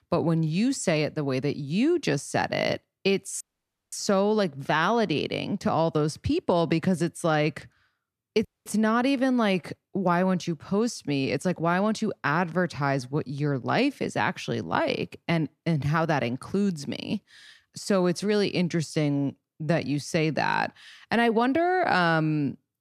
But when you say it the way that you just said it, it's so like validating to all those people because it's like, it's not even like why won't you post me? It's like why won't you advertise what your life is actually like and and how that includes me? So it's really interesting that you say that. And I wonder, um,